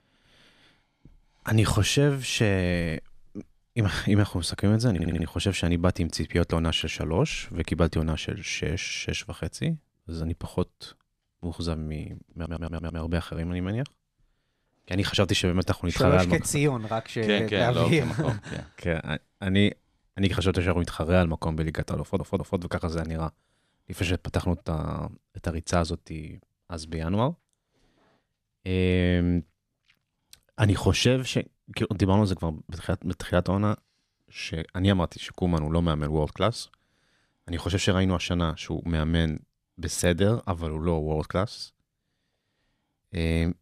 ש... אם, אם אנחנו מסכמים את זה, אני חושב שאני באתי עם ציפיות לעונה של שלוש, וקיבלתי עונה של שש, שש וחצי, אז אני פחות... מאוכזבים מהרבה מ- אחרים, אני מניח. כי אני חשבתי שבאמת אנחנו נתחרה על מקום. שלוש כציון, רק שתעביר. כן, כן, לא במקום. אני חשבתי שאנחנו נתחרה על מקום בליגת האלופות, וככה זה נראה לפני שפתחנו את, ה- את הריצה הזאת, אז בינואר. אני חושב ש... כאילו, דיברנו על זה כבר בתחילת העונה, שאני אמרתי שקומן הוא לא מאמן וורד קלאס. אני חושב שראינו השנה שהוא מאמן בסדר, אבל הוא לא וורד קלאס.